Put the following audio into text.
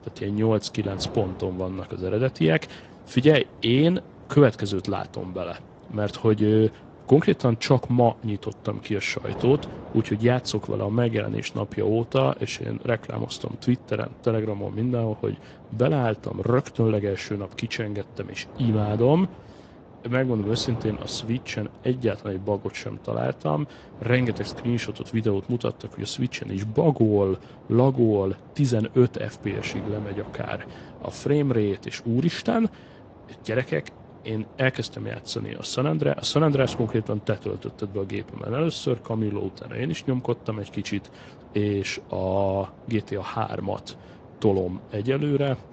Tehát ilyen 8-9 ponton vannak az eredetiek. Figyelj, én következőt látom bele, mert hogy Konkrétan csak ma nyitottam ki a sajtót, úgyhogy játszok vele a megjelenés napja óta, és én reklámoztam Twitteren, Telegramon, mindenhol, hogy belálltam, rögtön legelső nap kicsengettem, és imádom. Megmondom őszintén, a Switchen egyáltalán egy bagot sem találtam. Rengeteg screenshotot, videót mutattak, hogy a Switchen is bagol, lagol, 15 fps-ig lemegy akár a framerate, és úristen, gyerekek, én elkezdtem játszani a San Andreas. a San Andreas konkrétan te töltötted be a gépemen először, Camillo utána én is nyomkodtam egy kicsit, és a GTA 3-at tolom egyelőre,